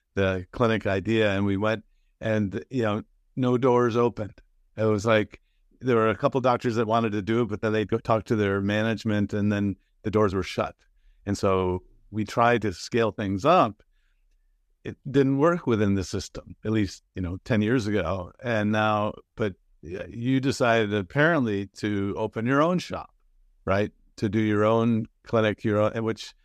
the clinic idea and we went and you know no doors opened it was like there were a couple of doctors that wanted to do it but then they talked to their management and then the doors were shut and so we tried to scale things up it didn't work within the system at least you know 10 years ago and now but you decided apparently to open your own shop right to do your own Clinic, you're which